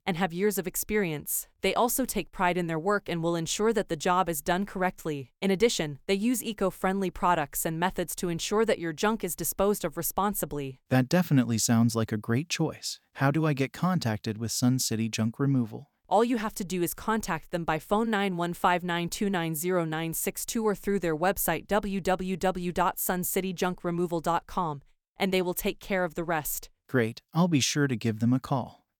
and have years of experience they also take pride in their work and will ensure that the job is done correctly in addition they use eco-friendly products and methods to ensure that your junk is disposed of responsibly. that definitely sounds like a great choice how do i get contacted with sun city junk removal. All you have to do is contact them by phone 915 929 or through their website www.suncityjunkremoval.com and they will take care of the rest. Great, I'll be sure to give them a call.